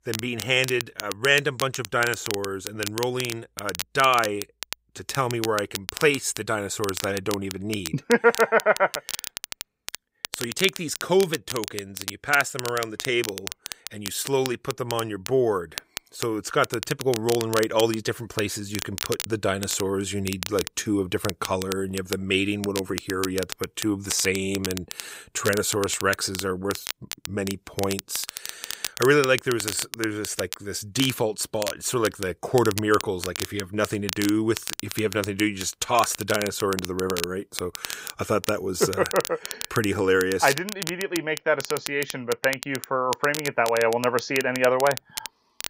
than being handed a random bunch of dinosaurs and then rolling a die. To tell me where I can place the dinosaurs that I don't even need. so, you take these COVID tokens and you pass them around the table and you slowly put them on your board. So, it's got the typical roll and write, all these different places you can put the dinosaurs. You need like two of different color, and you have the mating one over here, you have to put two of the same, and Tyrannosaurus rexes are worth many points. I really like there was this there's this like this default spot it's sort of like the court of miracles like if you have nothing to do with if you have nothing to do you just toss the dinosaur into the river right so I thought that was uh, pretty hilarious I didn't immediately make that association but thank you for framing it that way I will never see it any other way.